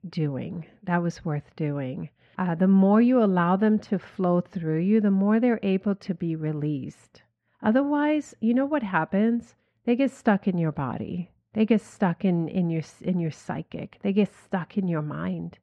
doing that was worth doing uh, the more you allow them to flow through you the more they're able to be released Otherwise, you know what happens? They get stuck in your body. They get stuck in in your, in your psychic. They get stuck in your mind.